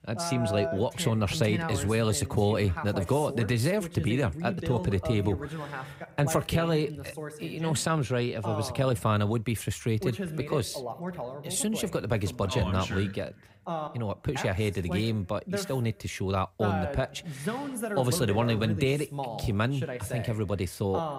it seems like luck's on their side as well as the quality that they've got they deserve to be there at the top of the table and for kelly you know sam's right if i was a kelly fan i would be frustrated because as soon as you've got the biggest budget in that league it you know it puts you ahead of the game but you still need to show that on the pitch obviously the one when derek came in i think everybody thought